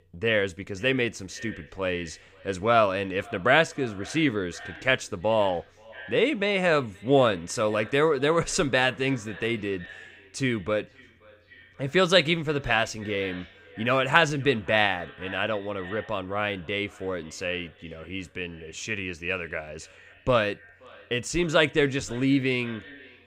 theirs because they made some stupid plays as well. And if Nebraska's receivers could catch the ball, they may have won. So like there were there were some bad things that they did too. But it feels like even for the passing game, you know, it hasn't been bad. And I don't want to rip on Ryan Day for it and say, you know, he's been as shitty as the other guys. But it seems like they're just leaving.